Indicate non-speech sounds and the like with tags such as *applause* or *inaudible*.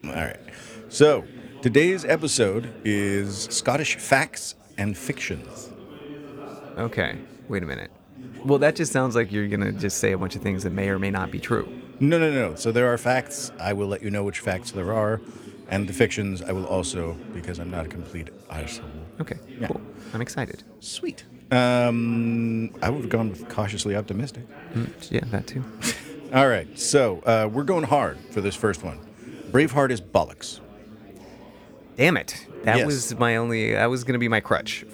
All right, so today's episode is Scottish facts and fictions. Okay, wait a minute. Well, that just sounds like you're gonna just say a bunch of things that may or may not be true. No, no, no. So there are facts. I will let you know which facts there are, and the fictions. I will also, because I'm not a complete asshole. Okay. Yeah. Cool. I'm excited. Sweet. Um, I would have gone with cautiously optimistic. Yeah, that too. *laughs* All right, so uh, we're going hard for this first one. Braveheart is bollocks. Damn it! That yes. was my only. That was gonna be my crutch